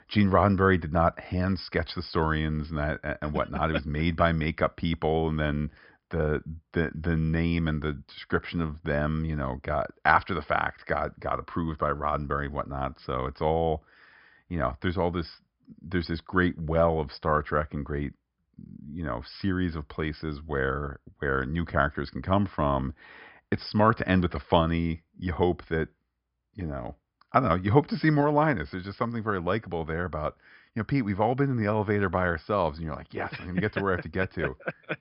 Gene Roddenberry did not hand sketch the Saurians and that and whatnot. it was made by makeup people and then the, the, the name and the description of them, you know, got after the fact got, got approved by Roddenberry and whatnot. So it's all, you know, there's all this, there's this great well of Star Trek and great, you know, series of places where where new characters can come from. It's smart to end with the funny. You hope that you know, I don't know. You hope to see more Linus. There's just something very likable there about you know, Pete. We've all been in the elevator by ourselves, and you're like, yes, I'm gonna get to where I have to get to.